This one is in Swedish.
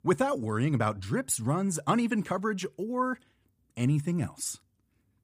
without worrying about drips, runs, uneven coverage, or anything else.